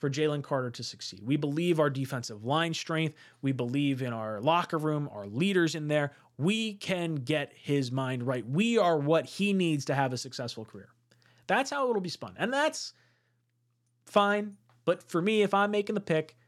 Jalen Carter to succeed. We believe our defensive line strength, we believe in our locker room, our leaders in there. We can get his mind right. We are what he needs to have a successful career. That's how it'll be spun. And that's fine. But for me, if I'm making the pick,